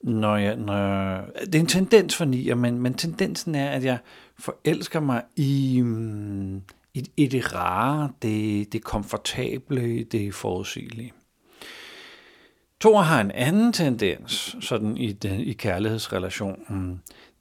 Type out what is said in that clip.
Når, jeg, når det er en tendens for niger, men men tendensen er at jeg forelsker mig i i, i det rare, det det komfortable, det forudsigelige. Tor har en anden tendens sådan i i kærlighedsrelationen.